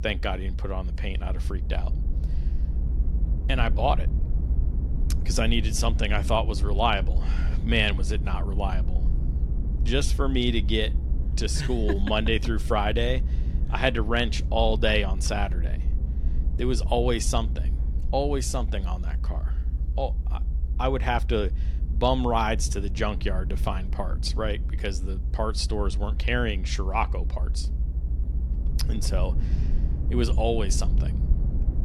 thank God he didn't put it on the paint, and I'd have freaked out. And I bought it because I needed something I thought was reliable. Man, was it not reliable just for me to get. To school Monday through Friday, I had to wrench all day on Saturday. There was always something, always something on that car. Oh, I would have to bum rides to the junkyard to find parts, right? Because the parts stores weren't carrying Chiracco parts. And so it was always something.